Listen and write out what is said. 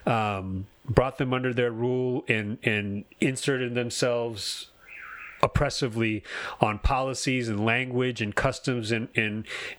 um, brought them under their rule and and inserted themselves oppressively. On policies and language and customs and, and